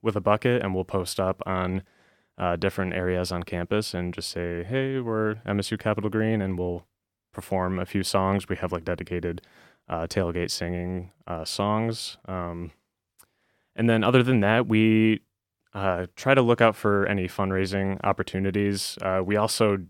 with a bucket and we'll post up on uh, different areas on campus and just say, hey, we're MSU Capitol Green, and we'll perform a few songs. We have like dedicated uh, tailgate singing uh, songs. Um, and then, other than that, we uh, try to look out for any fundraising opportunities. Uh, we also